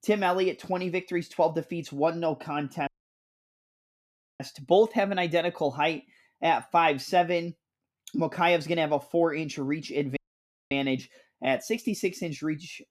Tim Elliott, 20 victories, 12 defeats, 1 0 contest. Both have an identical height at 5'7". Mukayev's going to have a 4-inch reach advantage at 66-inch reach.